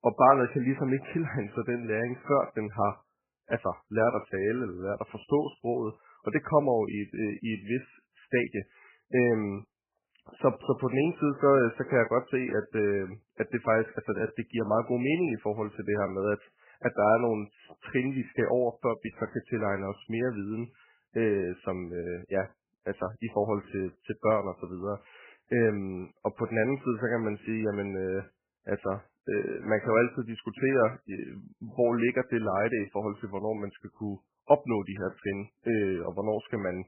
og barnet kan ligesom ikke tilegne sig den læring, før den har altså, lært at tale, eller lært at forstå sproget, og det kommer jo i et, øh, i et vis stadie. Øhm, så, så, på den ene side, så, så kan jeg godt se, at, øh, at det faktisk, altså, at det giver meget god mening i forhold til det her med, at, at, der er nogle trin, vi skal over, før vi så kan tilegne os mere viden, øh, som, øh, ja, Altså i forhold til, til børn og så videre øhm, Og på den anden side Så kan man sige jamen, øh, altså, øh, Man kan jo altid diskutere øh, Hvor ligger det lejde I forhold til hvornår man skal kunne opnå De her trin øh, Og hvornår skal man